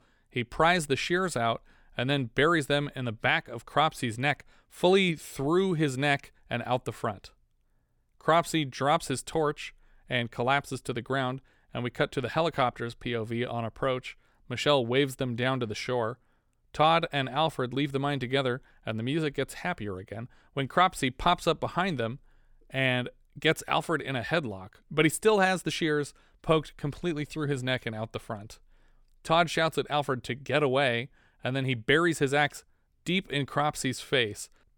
He pries the shears out and then buries them in the back of Cropsey's neck, fully through his neck and out the front. Cropsey drops his torch and collapses to the ground, and we cut to the helicopters POV on approach. Michelle waves them down to the shore. Todd and Alfred leave the mine together, and the music gets happier again when Cropsey pops up behind them and gets Alfred in a headlock, but he still has the shears poked completely through his neck and out the front. Todd shouts at Alfred to get away, and then he buries his axe deep in Cropsey's face,